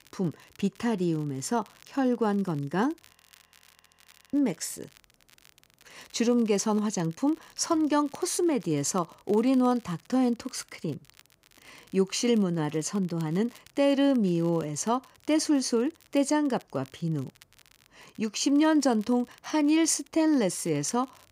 비타리움에서 혈관건강 PMP40맥스. 주름개선 화장품 선경 코스메디에서 올인원 닥터앤톡스크림 욕실 문화를 선도하는 떼르미오에서 떼술술 떼장갑과 비누 60년 전통 한일 스텐레스에서